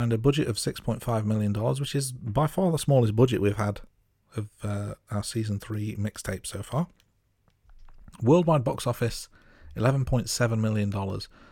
budget of $6.5 million, which is by far the smallest budget we've had of uh, our season three mixtape so far. Worldwide box office, $11.7 million.